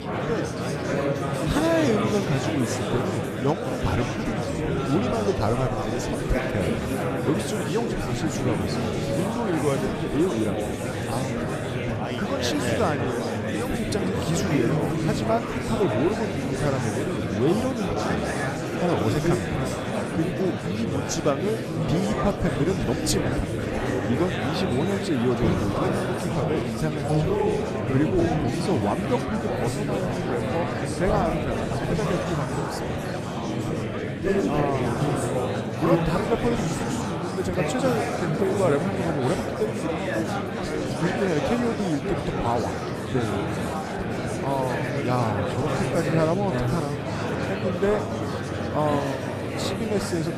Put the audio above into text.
근데, 하나의 의미만 가지고 있을 때는 영어로 발음하든지 우리 말로 음. 발음하든지를 선택해야 돼요. 여기서 좀 이영지도 그 실수를 하고 있습니다. 일로 읽어야 되는데 에어이라고 하죠. 아, 아이 그건 실수가 에, 에. 아니에요. 음. 이영지 입장에서는 기술이에요. 하지만 힙합을 모르고 듣는 사람에게는 왜 이러는지 하는 어색함이 들어요. 음. 그리고 이문지방을 음. 비힙합 팬들은 넘지 못합니다. 이건 25년째 이어져 오고 있는 한국 힙합의 이상한 지점이에요. 음. 그리고 거기서 완벽하게 벗어나 있는 래퍼 제가 아는 사람 최자개코밖에 없습니다. 음. 아 물론 다른 래퍼들이 있을 수는 있는데 제가 최자개코가 랩을 하는 거 너무 오래 봤기 때문이기도 하고 음. 그러니까 99년에 KOD 일 때부터 봐왔기 음. 때문에 아야 저렇게까지 잘하면 어떡하나 했는데 어, c b